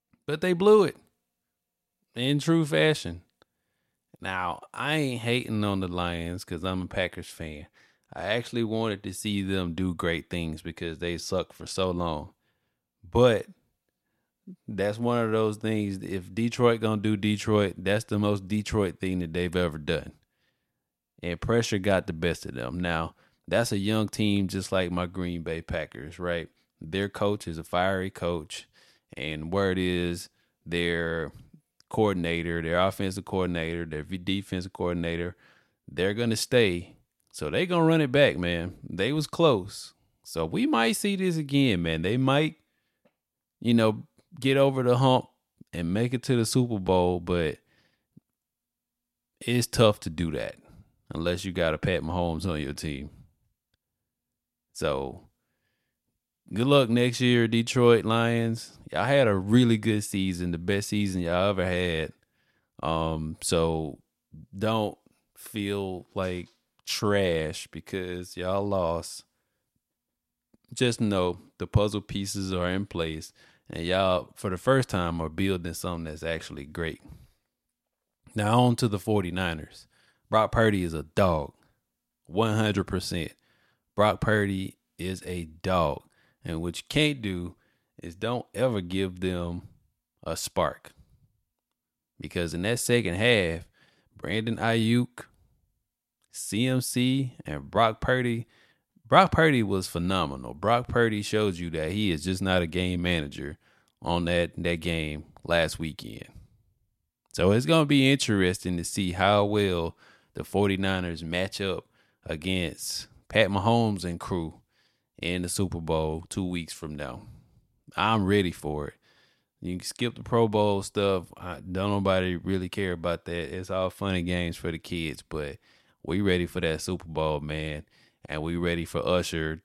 But they blew it. In true fashion. Now, I ain't hating on the Lions cuz I'm a Packers fan. I actually wanted to see them do great things because they suck for so long. But that's one of those things if Detroit going to do Detroit, that's the most Detroit thing that they've ever done. And pressure got the best of them. Now, that's a young team just like my Green Bay Packers, right? Their coach is a fiery coach and word is their coordinator, their offensive coordinator, their defensive coordinator, they're going to stay. So they're going to run it back, man. They was close. So we might see this again, man. They might you know Get over the hump and make it to the Super Bowl, but it's tough to do that unless you got a Pat Mahomes on your team. So, good luck next year, Detroit Lions. I had a really good season, the best season y'all ever had. Um, so don't feel like trash because y'all lost. Just know the puzzle pieces are in place. And y'all, for the first time, are building something that's actually great. Now, on to the 49ers. Brock Purdy is a dog. 100%. Brock Purdy is a dog. And what you can't do is don't ever give them a spark. Because in that second half, Brandon Ayuk, CMC, and Brock Purdy. Brock Purdy was phenomenal. Brock Purdy shows you that he is just not a game manager on that, that game last weekend. So it's going to be interesting to see how well the 49ers match up against Pat Mahomes and crew in the Super Bowl two weeks from now. I'm ready for it. You can skip the Pro Bowl stuff. I don't nobody really care about that. It's all funny games for the kids, but we ready for that Super Bowl, man. And we ready for Usher